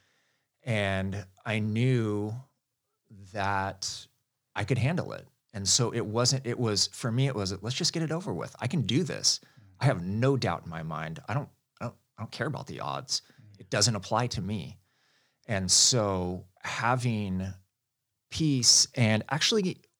And I knew that I could handle it. And so it wasn't, it was for me, it was let's just get it over with. I can do this i have no doubt in my mind I don't, I, don't, I don't care about the odds it doesn't apply to me and so having peace and actually